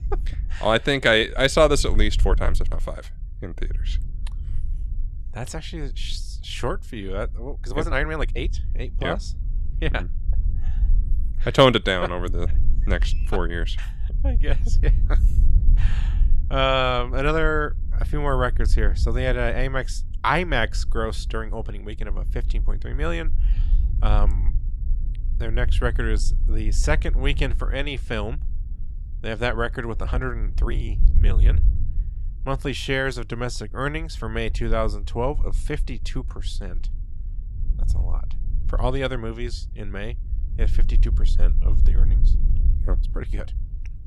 well, I think I, I saw this at least four times, if not five, in theaters. That's actually sh- short for you because oh, yeah. it wasn't Iron Man like eight, eight plus. Yeah. yeah. Mm-hmm. I toned it down over the next four years. I guess. Yeah. um, another a few more records here. so they had an imax gross during opening weekend of a 15.3 million. Um, their next record is the second weekend for any film. they have that record with 103 million. monthly shares of domestic earnings for may 2012 of 52%. that's a lot. for all the other movies in may, they have 52% of the earnings. it's yeah. pretty good.